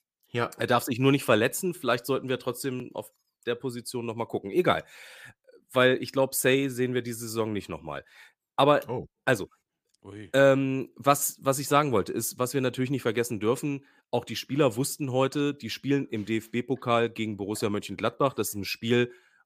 Ja. Er darf sich nur nicht verletzen. Vielleicht sollten wir trotzdem auf der Position nochmal gucken. Egal. Weil ich glaube, Say sehen wir diese Saison nicht nochmal. Aber, oh. also, ähm, was, was ich sagen wollte, ist, was wir natürlich nicht vergessen dürfen: Auch die Spieler wussten heute, die spielen im DFB-Pokal gegen Borussia Mönchengladbach. Das ist ein Spiel